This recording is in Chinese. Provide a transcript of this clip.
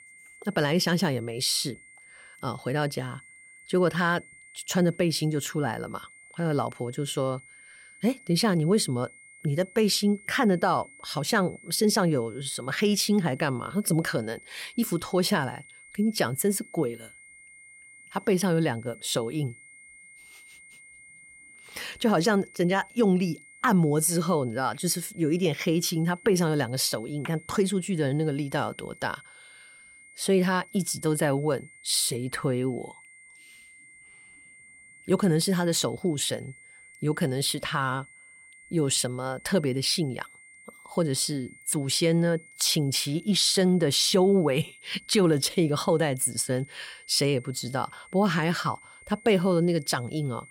。那本来想想也没事啊、呃，回到家，结果他穿着背心就出来了嘛。他的老婆就说：“哎，等一下，你为什么你的背心看得到，好像身上有什么黑青，还干嘛？”他说：“怎么可能？衣服脱下来。”跟你讲，真是鬼了！他背上有两个手印，就好像人家用力按摩之后，你知道，就是有一点黑青。他背上有两个手印，看推出去的人那个力道有多大。所以他一直都在问谁推我？有可能是他的守护神，有可能是他有什么特别的信仰。或者是祖先呢，请其一生的修为救了这一个后代子孙，谁也不知道。不过还好，他背后的那个掌印哦，